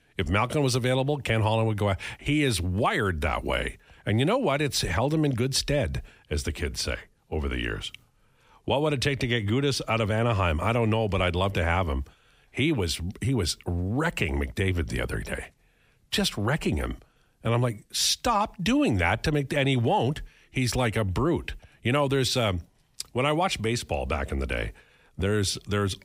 If Malcolm was available, Ken Holland would go after him. He is wired that way. And you know what? It's held him in good stead, as the kids say over the years. What would it take to get Gudas out of Anaheim? I don't know, but I'd love to have him. He was, he was wrecking McDavid the other day, just wrecking him. And I'm like, stop doing that to McDavid. And he won't. He's like a brute. You know, there's um, when I watched baseball back in the day, there's, there's